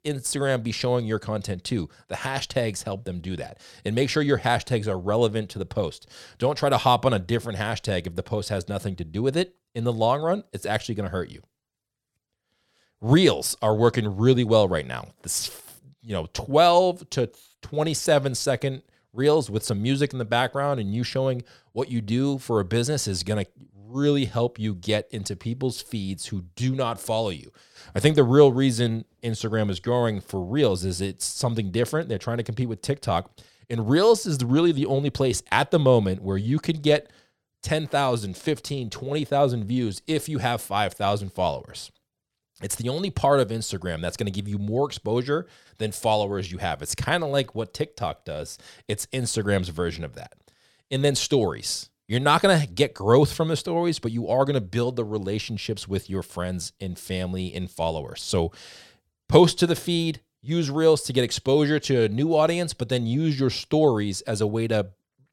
Instagram be showing your content to? The hashtags help them do that. And make sure your hashtags are relevant to the post. Don't try to hop on a different hashtag if the post has nothing to do with it. In the long run, it's actually going to hurt you. Reels are working really well right now. This, you know, 12 to 27 second reels with some music in the background and you showing what you do for a business is going to... Really help you get into people's feeds who do not follow you. I think the real reason Instagram is growing for Reels is it's something different. They're trying to compete with TikTok. And Reels is really the only place at the moment where you could get 10,000, 15,000, 20,000 views if you have 5,000 followers. It's the only part of Instagram that's going to give you more exposure than followers you have. It's kind of like what TikTok does, it's Instagram's version of that. And then stories. You're not going to get growth from the stories, but you are going to build the relationships with your friends and family and followers. So, post to the feed, use Reels to get exposure to a new audience, but then use your stories as a way to